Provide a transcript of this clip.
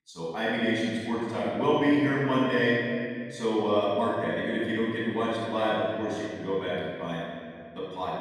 So, IB Nation Sports Talk will be here Monday. So, uh, mark that. Even if you don't get to watch it live, of course, you can go back and find the